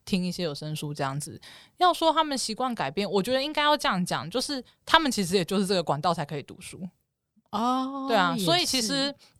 听一些有声书这样子。嗯嗯要说他们习惯改变，我觉得应该要这样讲，就是他们其实也就是这个管道才可以读书哦。对啊，所以其实